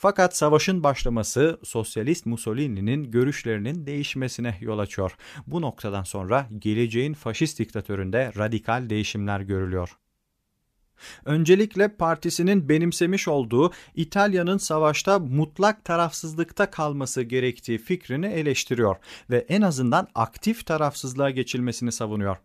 Fakat savaşın başlaması sosyalist Mussolini'nin görüşlerinin değişmesine yol açıyor. Bu noktadan sonra geleceğin faşist diktatöründe radikal değişimler görülüyor. Öncelikle partisinin benimsemiş olduğu İtalya'nın savaşta mutlak tarafsızlıkta kalması gerektiği fikrini eleştiriyor ve en azından aktif tarafsızlığa geçilmesini savunuyor.